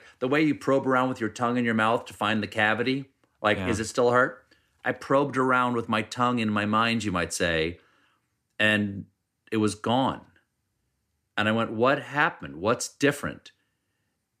the way you probe around with your tongue in your mouth to find the cavity. Like, yeah. is it still hurt? I probed around with my tongue in my mind, you might say, and it was gone. And I went, what happened? What's different?